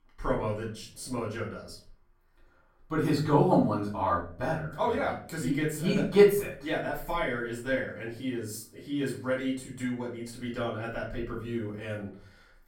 promo that J- Samoa Joe does. But his go home ones are better. Oh like yeah. Cuz he, he gets that, he gets it. Yeah, that fire is there and he is he is ready to do what needs to be done at that pay-per-view and